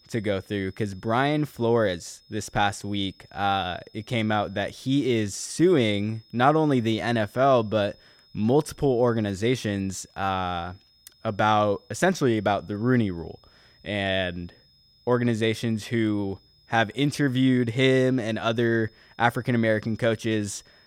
to go through because Brian Flores this past week uh, it came out that he is suing not only the NFL but multiple organizations uh, about essentially about the Rooney rule and organizations who, have interviewed him and other African American coaches,